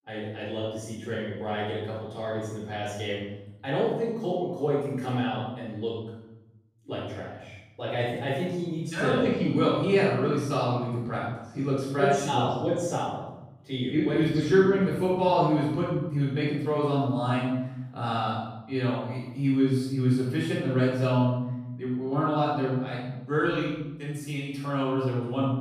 I'd I'd love to see Trey McBride get a couple targets in the past game. I don't think Colt McCoy can come out and look like trash. Like I think I think he needs. I to, I don't think he will. He had a really solid week of practice. He looks fresh. What's, solid. Looks... What's solid to you? He, what, he was distributing the football. He was putting. He was making throws on the line. Uh, you know, he was he was efficient in the red zone. There weren't a lot there. I rarely didn't see any turnovers. There was one